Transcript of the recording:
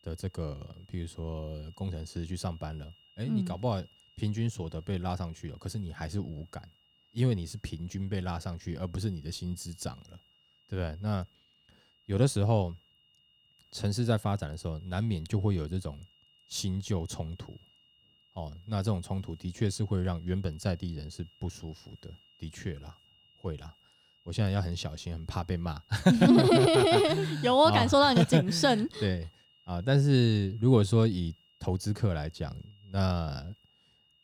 的这个，比如说工程师去上班了，哎，你搞不好。嗯平均所得被拉上去了，可是你还是无感，因为你是平均被拉上去，而不是你的薪资涨了，对不对？那有的时候城市在发展的时候，难免就会有这种新旧冲突。哦，那这种冲突的确是会让原本在地人是不舒服的，的确啦，会啦。我现在要很小心，很怕被骂 。有我感受到你的谨慎、哦。对啊、哦，但是如果说以投资客来讲，那